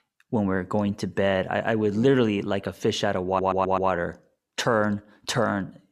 when we we're going to bed. I, I would literally like a fish out of water, turn, turn,